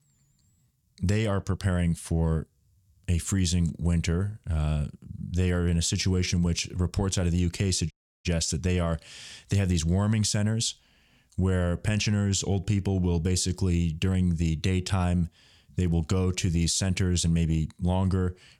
They are preparing for a freezing winter. Uh, they are in a situation which reports out of the UK suggest that they are they have these warming centers where pensioners, old people will basically during the daytime, they will go to these centers and maybe longer,